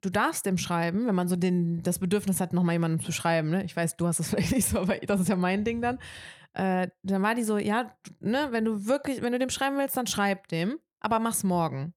Du darfst dem schreiben, wenn man so den, das Bedürfnis hat, nochmal jemandem zu schreiben. Ne? Ich weiß, du hast es vielleicht nicht so, aber das ist ja mein Ding dann. Äh, dann war die so: Ja, ne, wenn du wirklich, wenn du dem schreiben willst, dann schreib dem, aber mach's morgen.